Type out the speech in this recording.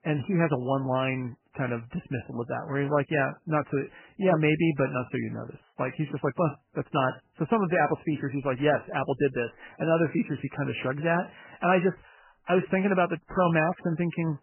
and he has a one line kind of dismissal of that where he's like yeah not so yeah maybe but not so you'd notice like he's just like well that's not so some of the apple's features he's like yes apple did this and other features he kind of shrugs at and i just i was thinking about the pro max and thinking